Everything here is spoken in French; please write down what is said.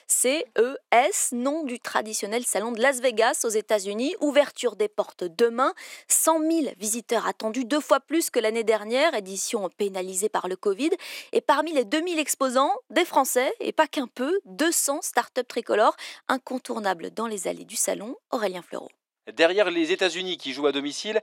CES, nom du traditionnel salon de Las Vegas aux États-Unis, ouverture des portes demain, 100 000 visiteurs attendus deux fois plus que l'année dernière, édition pénalisée par le Covid, et parmi les 2 000 exposants, des Français, et pas qu'un peu, 200 startups tricolores incontournables dans les allées du salon, Aurélien Fleuron. Derrière les États-Unis qui jouent à domicile,